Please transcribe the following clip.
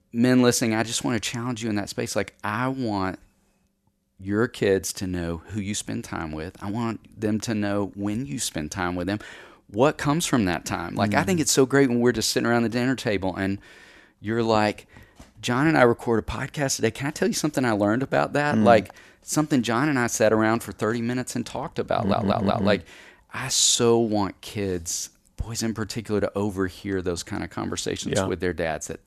men listening i just want to challenge you in that space like i want your kids to know who you spend time with i want them to know when you spend time with them what comes from that time like mm-hmm. i think it's so great when we're just sitting around the dinner table and you're like john and i record a podcast today can i tell you something i learned about that mm-hmm. like something john and i sat around for 30 minutes and talked about mm-hmm. like i so want kids boys in particular to overhear those kind of conversations yeah. with their dads that